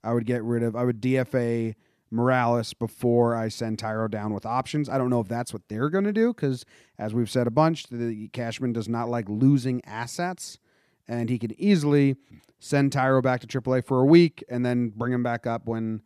I would get rid of I would DFA Morales before I send Tyro down with options. I don't know if that's what they're gonna do, because as we've said a bunch, the cashman does not like losing assets, and he could easily send Tyro back to AAA for a week and then bring him back up when